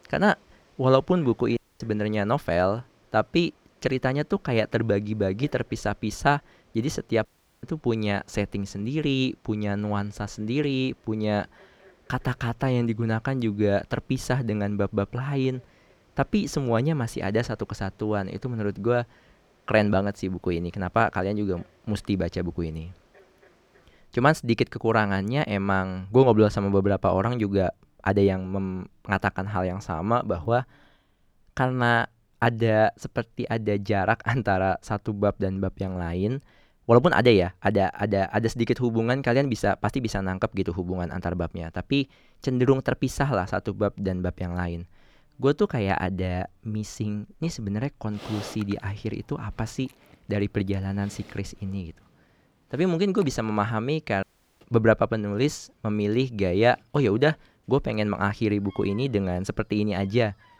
Karena walaupun buku ini sebenarnya novel tapi ceritanya tuh kayak terbagi-bagi, terpisah-pisah. Jadi setiap tuh punya setting sendiri, punya nuansa sendiri, punya kata-kata yang digunakan juga terpisah dengan bab-bab lain. Tapi semuanya masih ada satu kesatuan. Itu menurut gue keren banget sih buku ini. Kenapa kalian juga mesti baca buku ini. Cuman sedikit kekurangannya emang gue ngobrol sama beberapa orang juga ada yang mengatakan hal yang sama bahwa karena ada seperti ada jarak antara satu bab dan bab yang lain walaupun ada ya ada ada ada sedikit hubungan kalian bisa pasti bisa nangkep gitu hubungan antar babnya tapi cenderung terpisah lah satu bab dan bab yang lain gue tuh kayak ada missing ini sebenarnya konklusi di akhir itu apa sih dari perjalanan si Chris ini gitu tapi mungkin gue bisa memahami karena beberapa penulis memilih gaya oh ya udah gue pengen mengakhiri buku ini dengan seperti ini aja